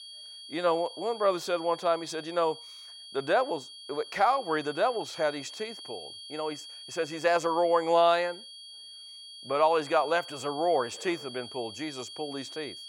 You know, one brother said one time. He said, "You know, the devils at Calvary, the devils had his teeth pulled. You know, he's, he says he's as a roaring lion, but all he's got left is a roar. His teeth have been pulled. Jesus pulled his teeth."